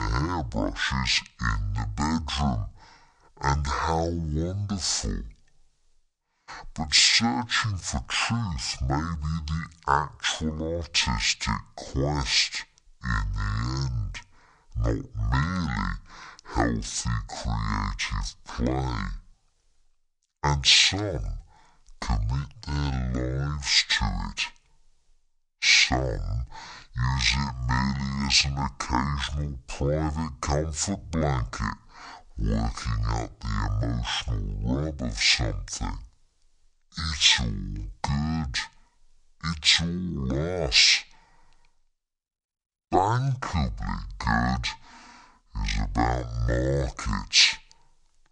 hairbrushes in the bedroom, and how wonderful! But searching for truth may be the actual artistic quest in the end, not merely healthy creative play. And some commit their lives to it. Some use it merely as an occasional private comfort blanket, working out the emotional rub of something. It's all good. It's all us. Bankably good is about markets,